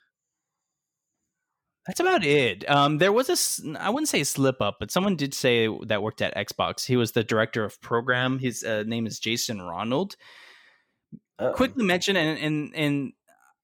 That's about it. Um, there was a, I wouldn't say a slip up, but someone did say that worked at Xbox. He was the director of program. His uh, name is Jason Ronald. Uh-oh. Quickly mention, and, and and